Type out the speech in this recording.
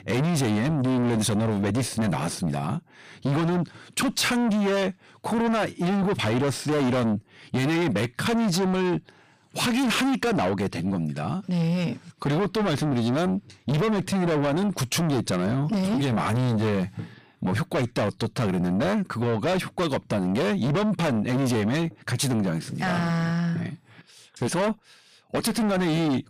NEJM 뉴 잉글랜드 저널 오브 메디슨에 나왔습니다 이거는 초창기에 코로나19 바이러스의 이런 얘네의 메커니즘을 확인하니까 나오게 된 겁니다 네. 그리고 또 말씀드리지만 이버맥틴이라고 하는 구충제 있잖아요. 네. 게 많이 이제 뭐 효과 있다 어떻다 그랬는데 그거가 효과가 없다는 게 이번 판 NJM에 같이 등장했습니다. 아. 네. 그래서 어쨌든 간에 이